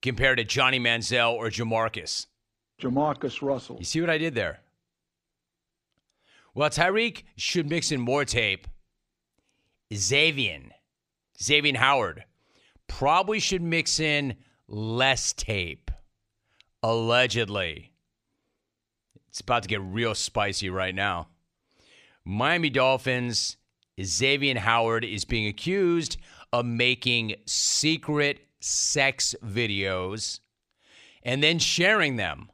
Compared to Johnny Manziel or Jamarcus. Jamarcus Russell. You see what I did there? Well, Tyreek should mix in more tape. Xavian. Xavian Howard. Probably should mix in less tape, allegedly. It's about to get real spicy right now. Miami Dolphins, Xavian Howard is being accused of making secret. Sex videos and then sharing them.